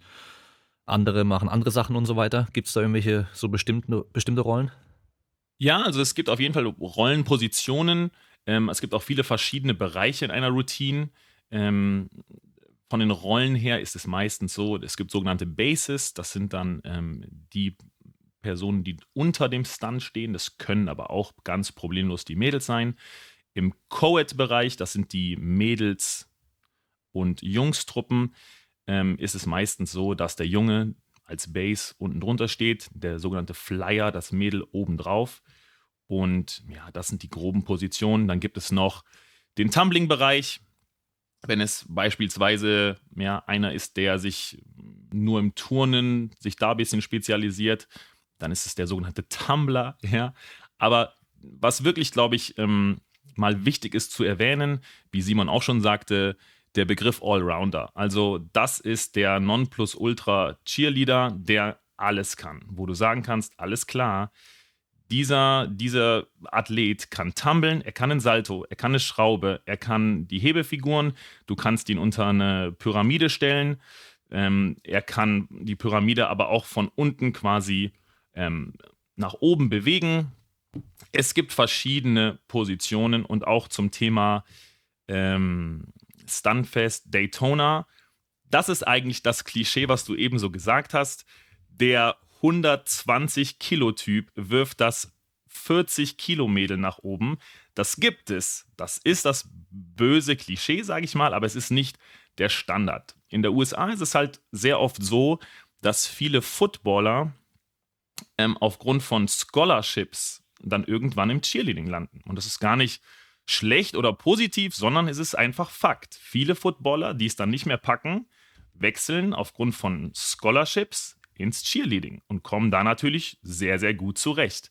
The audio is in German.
andere machen andere Sachen und so weiter. Gibt es da irgendwelche so bestimmte, bestimmte Rollen? Ja, also es gibt auf jeden Fall Rollenpositionen. Es gibt auch viele verschiedene Bereiche in einer Routine. Von den Rollen her ist es meistens so, es gibt sogenannte Bases, das sind dann die Personen, die unter dem Stunt stehen, das können aber auch ganz problemlos die Mädels sein. Im ed bereich das sind die Mädels und Jungstruppen, ähm, ist es meistens so, dass der Junge als Base unten drunter steht, der sogenannte Flyer, das Mädel obendrauf. Und ja, das sind die groben Positionen. Dann gibt es noch den Tumbling-Bereich, wenn es beispielsweise ja, einer ist, der sich nur im Turnen sich da ein bisschen spezialisiert. Dann ist es der sogenannte Tumbler. Ja. Aber was wirklich, glaube ich, ähm, mal wichtig ist zu erwähnen, wie Simon auch schon sagte, der Begriff Allrounder. Also das ist der Nonplusultra-Cheerleader, der alles kann. Wo du sagen kannst, alles klar, dieser, dieser Athlet kann tumblen, er kann einen Salto, er kann eine Schraube, er kann die Hebefiguren. Du kannst ihn unter eine Pyramide stellen. Ähm, er kann die Pyramide aber auch von unten quasi, nach oben bewegen. Es gibt verschiedene Positionen und auch zum Thema ähm, Stunfest, Daytona. Das ist eigentlich das Klischee, was du eben so gesagt hast. Der 120-Kilo-Typ wirft das 40-Kilo-Mädel nach oben. Das gibt es. Das ist das böse Klischee, sage ich mal, aber es ist nicht der Standard. In der USA ist es halt sehr oft so, dass viele Footballer Aufgrund von Scholarships dann irgendwann im Cheerleading landen. Und das ist gar nicht schlecht oder positiv, sondern es ist einfach Fakt. Viele Footballer, die es dann nicht mehr packen, wechseln aufgrund von Scholarships ins Cheerleading und kommen da natürlich sehr, sehr gut zurecht.